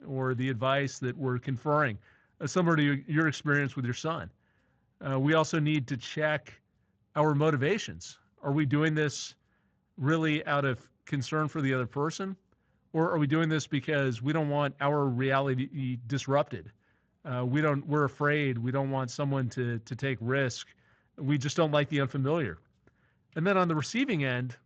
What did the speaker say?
or the advice that we're conferring, similar to your experience with your son. Uh, we also need to check our motivations. Are we doing this really out of concern for the other person? Or are we doing this because we don't want our reality disrupted? Uh, we don't. We're afraid. We don't want someone to, to take risk. We just don't like the unfamiliar. And then on the receiving end,